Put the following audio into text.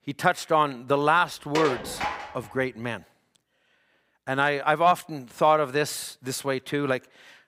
he touched on the last words of great men and I, i've often thought of this this way too like